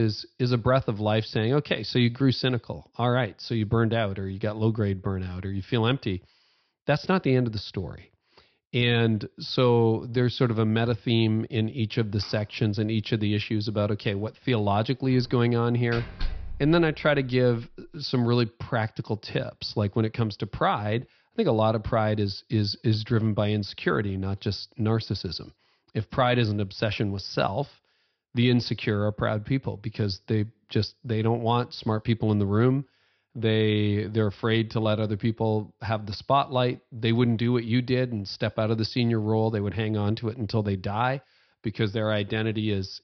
is a breath of life saying okay so you grew cynical all right so you burned out or you got low grade burnout or you feel empty that's not the end of the story and so there's sort of a meta theme in each of the sections and each of the issues about okay what theologically is going on here and then i try to give some really practical tips like when it comes to pride i think a lot of pride is is is driven by insecurity not just narcissism if pride is an obsession with self the insecure are proud people because they just they don't want smart people in the room they they're afraid to let other people have the spotlight they wouldn't do what you did and step out of the senior role they would hang on to it until they die because their identity is